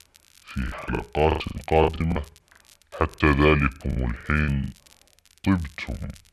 في حلقات قادمة، حتى ذلكم الحين طبتم،